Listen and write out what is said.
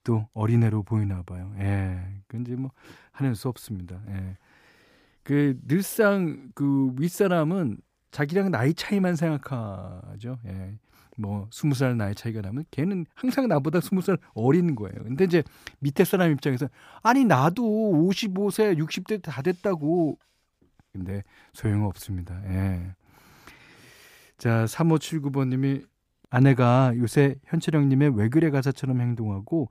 어린애로 보이나 봐요. 예. 근데 뭐하는수 없습니다. 예. 그 늘상 그 윗사람은 자기랑 나이 차이만 생각하죠. 예. 뭐 20살 나이 차이가 나면 걔는 항상 나보다 20살 어린 거예요. 근데 이제 밑에 사람 입장에서 아니 나도 55세 60대 다 됐다고 근데 소용 없습니다. 예. 자, 3579번님이 아내가 요새 현철형님의 왜 그래 가사처럼 행동하고